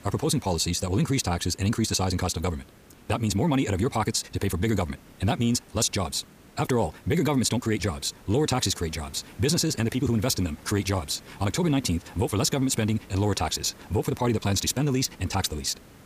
are proposing policies that will increase taxes and increase the size and cost of government. That means more money out of your pockets to pay for bigger government. And that means less jobs. After all, bigger governments don't create jobs. Lower taxes create jobs. Businesses and the people who invest in them create jobs. On October 19th, vote for less government spending and lower taxes. Vote for the party that plans to spend the least and tax the least.